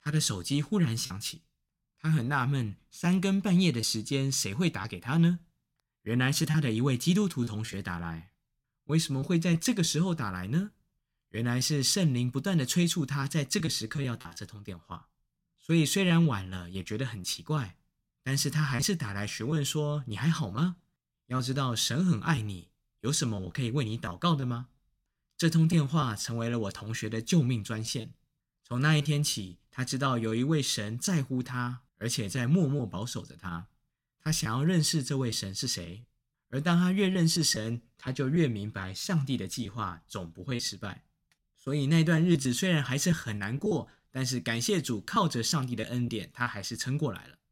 的手机忽然响起。他很纳闷，三更半夜的时间，谁会打给他呢？原来是他的一位基督徒同学打来。为什么会在这个时候打来呢？原来是圣灵不断的催促他在这个时刻要打这通电话，所以虽然晚了也觉得很奇怪，但是他还是打来询问说你还好吗？要知道神很爱你，有什么我可以为你祷告的吗？这通电话成为了我同学的救命专线。从那一天起，他知道有一位神在乎他，而且在默默保守着他。他想要认识这位神是谁，而当他越认识神，他就越明白上帝的计划总不会失败。所以那段日子虽然还是很难过，但是感谢主，靠着上帝的恩典，他还是撑过来